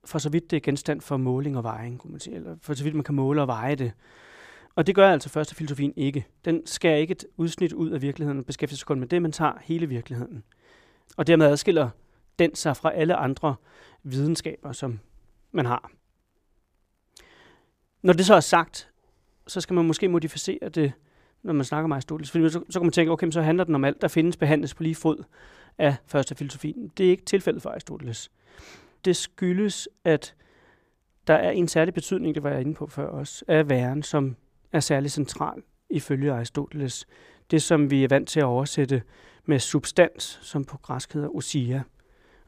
For så vidt det er genstand for måling og vejen, kunne man sige. Eller for så vidt man kan måle og veje det. Og det gør altså først og filosofien ikke. Den skærer ikke et udsnit ud af virkeligheden og beskæftiger sig kun med det, man tager hele virkeligheden. Og dermed adskiller den sig fra alle andre videnskaber, som man har. Når det så er sagt, så skal man måske modificere det, når man snakker om Aristoteles, Fordi Så, så kan man tænke, okay, så handler den om alt, der findes behandles på lige fod af første filosofi. Det er ikke tilfældet for Aristoteles. Det skyldes, at der er en særlig betydning, det var jeg inde på før også, af væren, som er særlig central ifølge Aristoteles. Det, som vi er vant til at oversætte med substans, som på græsk hedder osia.